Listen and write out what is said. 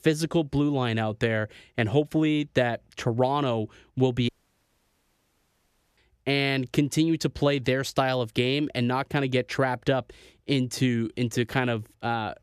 physical blue line out there, and hopefully that Toronto will be And continue to play their style of game and not kind of get trapped up into into kind of uh,